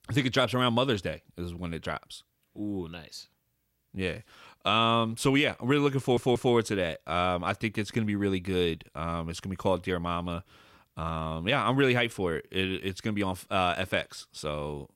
I think it drops around Mother's Day is when it drops. Ooh, nice. Yeah. Um. So yeah, I'm really looking forward to that. Um. I think it's gonna be really good. Um, it's gonna be called Dear Mama um yeah i'm really hyped for it, it it's gonna be on uh, fx so